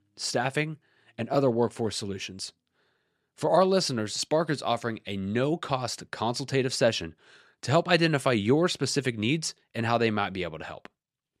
staffing, and other workforce solutions. For our listeners, Spark is offering a no cost consultative session to help identify your specific needs and how they might be able to help.